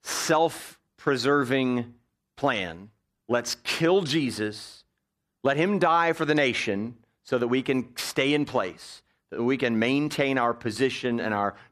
self preserving plan let's kill Jesus, let him die for the nation so that we can stay in place. We can maintain our position and our